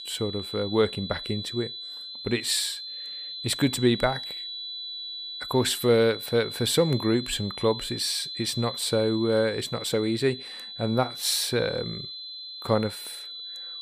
sort of uh, working back into it but it's it's good to be back of course for for, for some groups and clubs it's it's not so uh, it's not so easy and that's um, kind of